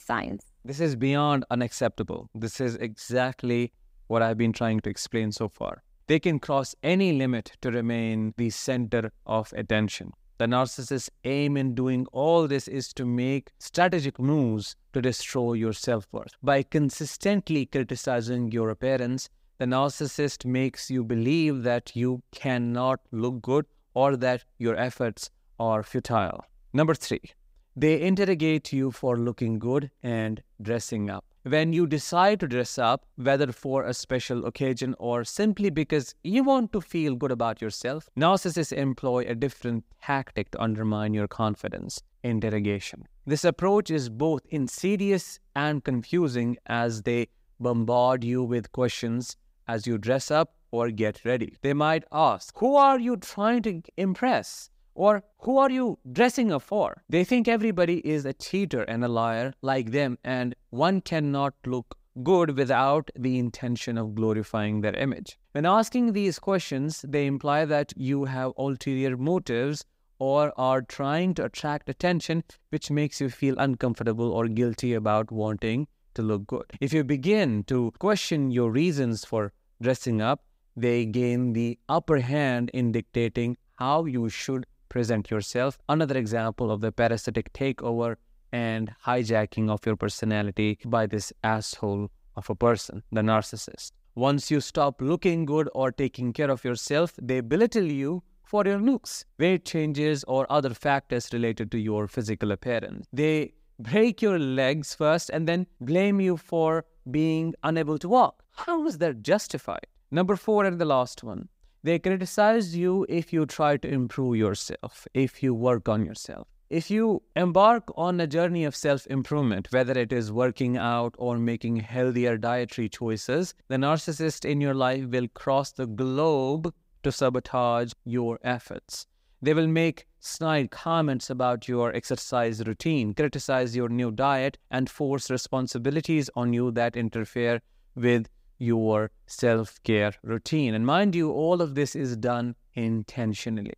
signs. this is beyond unacceptable this is exactly what i've been trying to explain so far they can cross any limit to remain the center of attention. The narcissist's aim in doing all this is to make strategic moves to destroy your self worth. By consistently criticizing your appearance, the narcissist makes you believe that you cannot look good or that your efforts are futile. Number three. They interrogate you for looking good and dressing up. When you decide to dress up, whether for a special occasion or simply because you want to feel good about yourself, narcissists employ a different tactic to undermine your confidence interrogation. This approach is both insidious and confusing as they bombard you with questions as you dress up or get ready. They might ask, Who are you trying to impress? Or, who are you dressing up for? They think everybody is a cheater and a liar like them, and one cannot look good without the intention of glorifying their image. When asking these questions, they imply that you have ulterior motives or are trying to attract attention, which makes you feel uncomfortable or guilty about wanting to look good. If you begin to question your reasons for dressing up, they gain the upper hand in dictating how you should. Present yourself. Another example of the parasitic takeover and hijacking of your personality by this asshole of a person, the narcissist. Once you stop looking good or taking care of yourself, they belittle you for your looks, weight changes, or other factors related to your physical appearance. They break your legs first and then blame you for being unable to walk. How is that justified? Number four and the last one. They criticize you if you try to improve yourself, if you work on yourself. If you embark on a journey of self improvement, whether it is working out or making healthier dietary choices, the narcissist in your life will cross the globe to sabotage your efforts. They will make snide comments about your exercise routine, criticize your new diet, and force responsibilities on you that interfere with. Your self care routine. And mind you, all of this is done intentionally.